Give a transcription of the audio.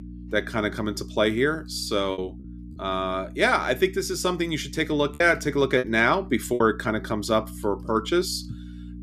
that kind of come into play here. So uh, yeah, I think this is something you should take a look at, take a look at now before it kind of comes up for purchase